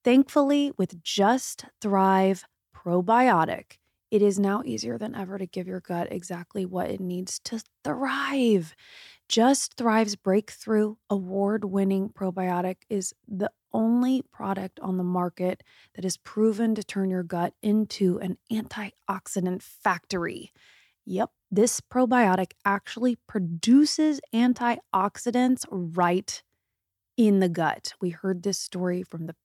Thankfully, with Just Thrive probiotic, it is now easier than ever to give your gut exactly what it needs to thrive. Just Thrive's breakthrough award-winning probiotic is the only product on the market that is proven to turn your gut into an antioxidant factory. Yep, this probiotic actually produces antioxidants right in the gut. We heard this story from the